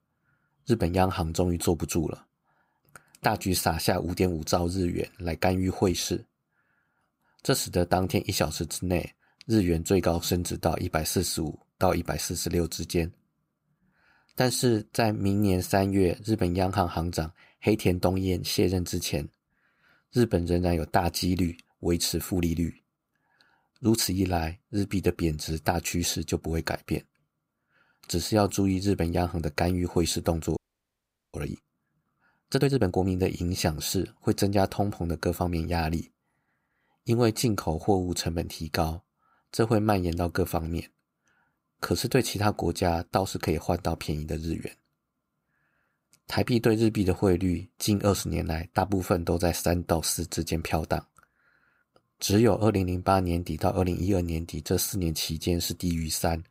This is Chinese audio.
，日本央行终于坐不住了，大举撒下五点五兆日元来干预汇市，这使得当天一小时之内。日元最高升值到一百四十五到一百四十六之间，但是在明年三月日本央行行长黑田东彦卸任之前，日本仍然有大几率维持负利率。如此一来，日币的贬值大趋势就不会改变，只是要注意日本央行的干预汇市动作而已。这对日本国民的影响是会增加通膨的各方面压力，因为进口货物成本提高。这会蔓延到各方面，可是对其他国家倒是可以换到便宜的日元。台币对日币的汇率近二十年来，大部分都在三到四之间飘荡，只有二零零八年底到二零一二年底这四年期间是低于三